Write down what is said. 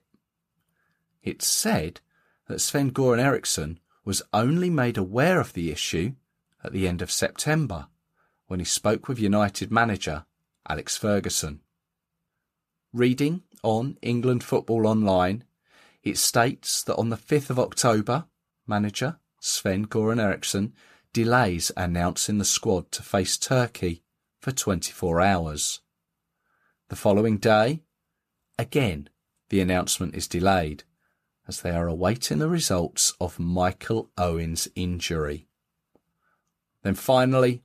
It's said that sven goren Eriksson was only made aware of the issue at the end of September. When he spoke with United manager Alex Ferguson. Reading on England Football Online, it states that on the 5th of October, manager Sven Goren Eriksson delays announcing the squad to face Turkey for 24 hours. The following day, again, the announcement is delayed as they are awaiting the results of Michael Owens injury. Then finally,